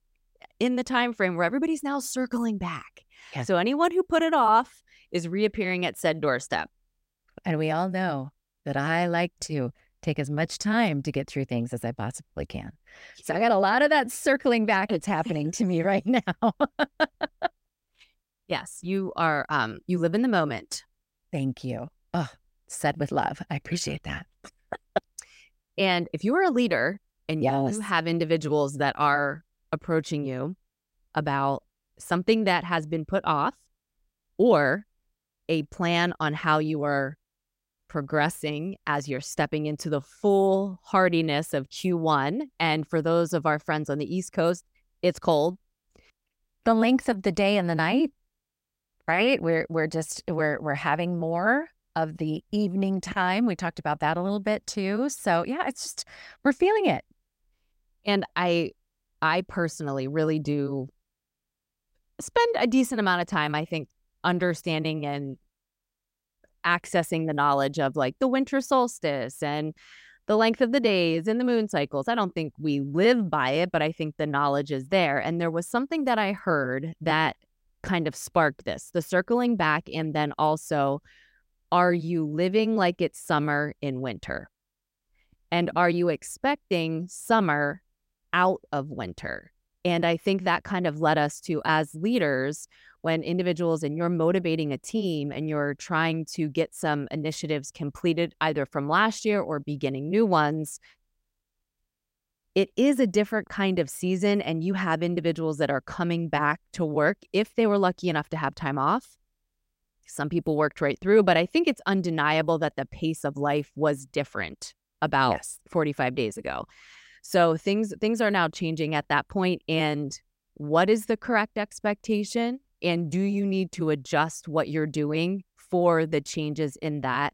in the time frame where everybody's now circling back. Yes. So anyone who put it off is reappearing at said doorstep. And we all know that I like to take as much time to get through things as I possibly can. Yes. So I got a lot of that circling back. It's happening to me right now. yes, you are. Um, you live in the moment. Thank you. Oh said with love. I appreciate that. and if you are a leader and yes. you have individuals that are approaching you about something that has been put off or a plan on how you are progressing as you're stepping into the full hardiness of Q1 and for those of our friends on the east coast it's cold. The length of the day and the night, right? We're we're just we're we're having more of the evening time we talked about that a little bit too so yeah it's just we're feeling it and i i personally really do spend a decent amount of time i think understanding and accessing the knowledge of like the winter solstice and the length of the days and the moon cycles i don't think we live by it but i think the knowledge is there and there was something that i heard that kind of sparked this the circling back and then also are you living like it's summer in winter? And are you expecting summer out of winter? And I think that kind of led us to, as leaders, when individuals and you're motivating a team and you're trying to get some initiatives completed, either from last year or beginning new ones, it is a different kind of season. And you have individuals that are coming back to work if they were lucky enough to have time off. Some people worked right through, but I think it's undeniable that the pace of life was different about yes. 45 days ago. So things, things are now changing at that point. And what is the correct expectation? And do you need to adjust what you're doing for the changes in that?